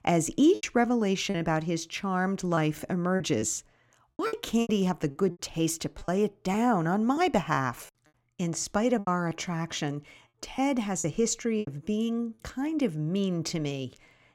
as each revelation about his charmed life emerges. Why can't he have the good taste to play it down on my behalf? In spite of our attraction, Ted has a history of being kind of mean to me.